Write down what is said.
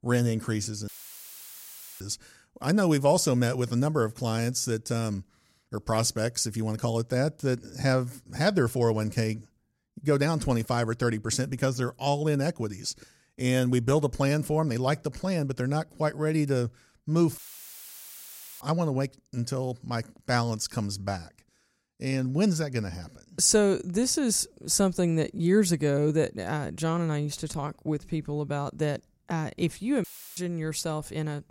Rent increases and increases. I know we've also met with a number of clients that, um, or prospects, if you want to call it that, that have had their 401k go down 25 or 30% because they're all in equities. And we build a plan for them. They like the plan, but they're not quite ready to move forward I want to wait until my balance comes back. And when's that going to happen? So this is something that years ago that uh, John and I used to talk with people about that. Uh, if you imagine yourself in a,